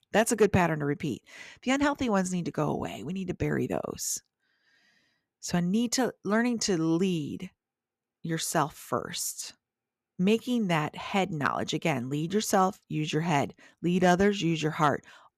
that's a good pattern to repeat. The unhealthy ones need to go away. We need to bury those. So I need to learning to lead yourself first. Making that head knowledge again, lead yourself, use your head, lead others, use your heart.